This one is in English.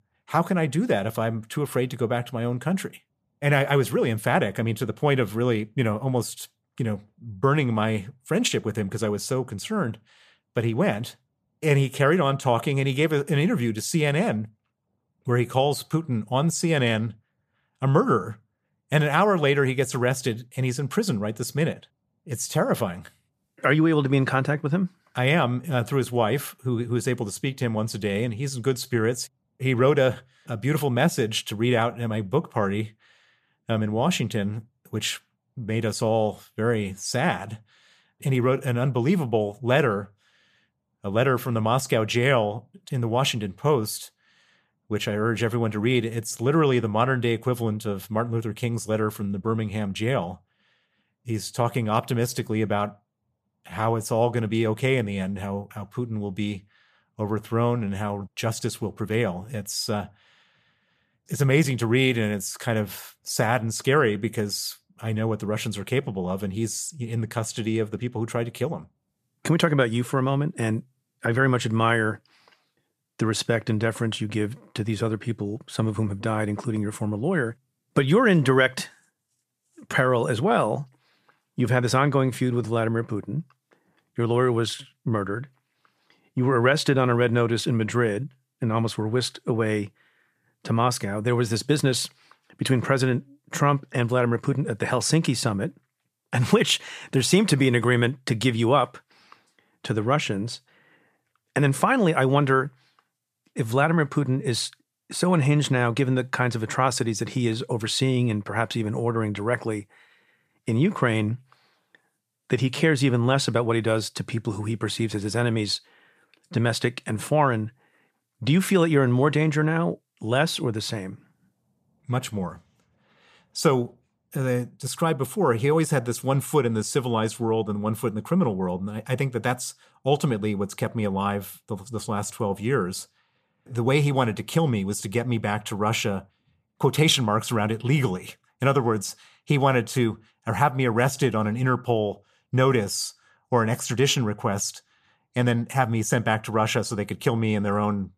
how can i do that if i'm too afraid to go back to my own country? and i, I was really emphatic, i mean, to the point of really, you know, almost, you know, burning my friendship with him because i was so concerned. but he went. and he carried on talking and he gave an interview to cnn, where he calls putin on cnn. A murderer. And an hour later, he gets arrested and he's in prison right this minute. It's terrifying. Are you able to be in contact with him? I am uh, through his wife, who, who is able to speak to him once a day, and he's in good spirits. He wrote a, a beautiful message to read out at my book party um, in Washington, which made us all very sad. And he wrote an unbelievable letter a letter from the Moscow jail in the Washington Post. Which I urge everyone to read. It's literally the modern day equivalent of Martin Luther King's letter from the Birmingham Jail. He's talking optimistically about how it's all going to be okay in the end, how how Putin will be overthrown and how justice will prevail. It's uh, it's amazing to read and it's kind of sad and scary because I know what the Russians are capable of, and he's in the custody of the people who tried to kill him. Can we talk about you for a moment? And I very much admire the respect and deference you give to these other people some of whom have died including your former lawyer but you're in direct peril as well you've had this ongoing feud with Vladimir Putin your lawyer was murdered you were arrested on a red notice in madrid and almost were whisked away to moscow there was this business between president trump and vladimir putin at the helsinki summit in which there seemed to be an agreement to give you up to the russians and then finally i wonder if Vladimir Putin is so unhinged now, given the kinds of atrocities that he is overseeing and perhaps even ordering directly in Ukraine, that he cares even less about what he does to people who he perceives as his enemies, domestic and foreign, do you feel that you're in more danger now, less, or the same? Much more. So, as I described before, he always had this one foot in the civilized world and one foot in the criminal world, and I think that that's ultimately what's kept me alive this last twelve years the way he wanted to kill me was to get me back to russia quotation marks around it legally in other words he wanted to have me arrested on an interpol notice or an extradition request and then have me sent back to russia so they could kill me in their own